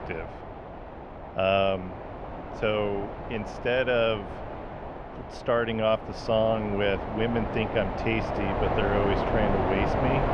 um so instead of starting off the song with women think i'm tasty but they're always trying to waste me